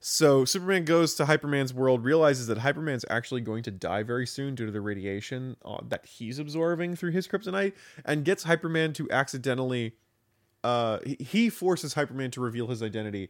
So Superman goes to Hyperman's world, realizes that Hyperman's actually going to die very soon due to the radiation uh, that he's absorbing through his kryptonite, and gets Hyperman to accidentally. Uh, he forces Hyperman to reveal his identity